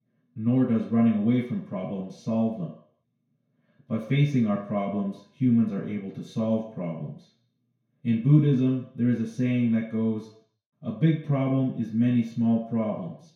nor does running away from problems solve them. By facing our problems, humans are able to solve problems. In Buddhism, there is a saying that goes A big problem is many small problems,